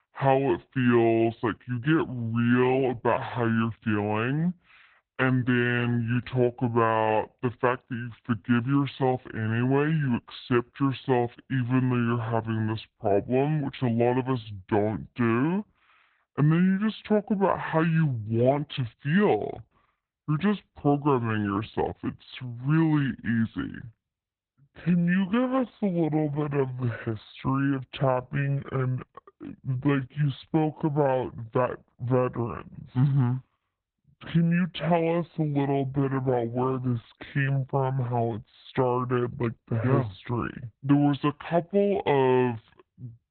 how it feels. Like you get real about how you're feeling. And then you talk about the fact that you forgive yourself anyway. You accept yourself even though you're having this problem, which a lot of us don't do. And then you just talk about how you want to feel. You're just programming yourself. It's really easy. Can you give us a little bit of the history of tapping? And like you spoke about vet- veterans. Mm-hmm. Can you tell us a little bit about where this came from, how it started, like the yeah. history? There was a couple of